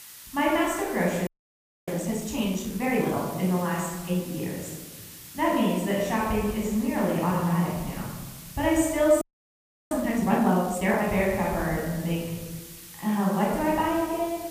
My master grocery list has changed very little in the last eight years. That means that shopping is nearly automatic now. But I still sometimes run low, stare at my bare cupboard, and think, uh, what do I buy again?